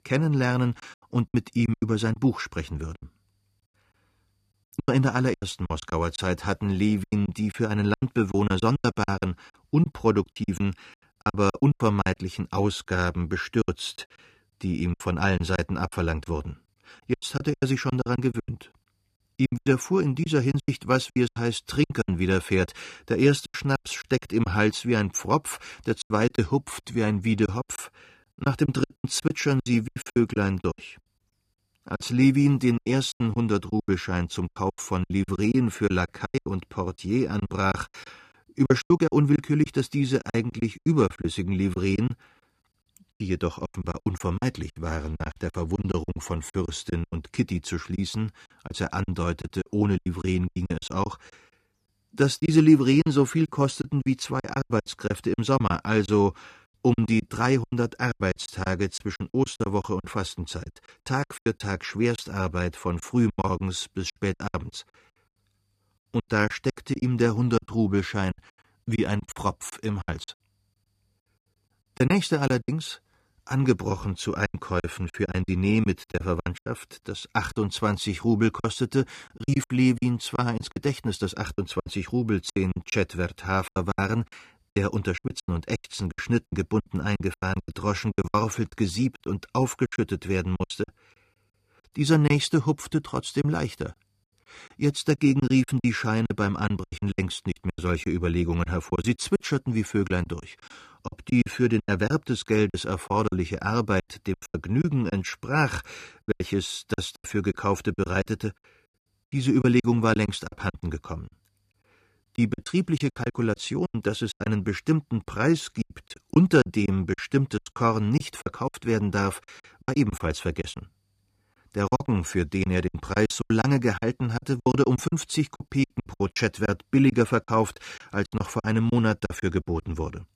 kennenlernen und mit ihm über sein Buch sprechen würde. Nur in der allerersten Moskauer Zeit hatten Lewin die für einen Landbewohner sonderbaren, unproduktiven, aber unvermeidlichen Ausgaben bestürzt, die ihm von allen Seiten abverlangt wurden. Jetzt hatte er sich schon daran gewöhnt. Ihm widerfuhr in dieser Hinsicht, was, wie es heißt, Trinkern widerfährt. Der erste Schnaps steckt im Hals wie ein Pfropf, der zweite hupft wie ein Wiedehopf, nach dem dritten zwitschern sie wie Vöglein durch. Als Lewin den ersten hundert Rubelschein zum Kauf von Livreen für Lakai und Portier anbrach, überschlug er unwillkürlich, dass diese eigentlich überflüssigen Livreen die jedoch offenbar unvermeidlich waren, nach der Verwunderung von Fürstin und Kitty zu schließen, als er andeutete, ohne Livreen ginge es auch, dass diese Livreen so viel kosteten wie zwei Arbeitskräfte im Sommer, also um die dreihundert Arbeitstage zwischen Osterwoche und Fastenzeit, Tag für Tag Schwerstarbeit von frühmorgens bis spätabends. Und da steckte ihm der Hundertrubelschein wie ein Pfropf im Hals. Der Nächste allerdings, angebrochen zu Einkäufen für ein Diner mit der Verwandtschaft, das achtundzwanzig Rubel kostete, rief Lewin zwar ins Gedächtnis, dass achtundzwanzig Rubel zehn chatwert Hafer waren, der unter Schwitzen und Ächzen geschnitten, gebunden, eingefahren, gedroschen, geworfelt, gesiebt und aufgeschüttet werden musste, dieser Nächste hupfte trotzdem leichter jetzt dagegen riefen die Scheine beim Anbrechen längst nicht mehr solche Überlegungen hervor, sie zwitscherten wie Vöglein durch. Ob die für den Erwerb des Geldes erforderliche Arbeit dem Vergnügen entsprach, welches das dafür gekaufte bereitete, diese Überlegung war längst abhanden gekommen. Die betriebliche Kalkulation, dass es einen bestimmten Preis gibt, unter dem bestimmtes Korn nicht verkauft werden darf, war ebenfalls vergessen. Der Roggen, für den er den Preis so lange gehalten hatte, wurde um 50 Kopeken pro Chet-Wert billiger verkauft, als noch vor einem Monat dafür geboten wurde.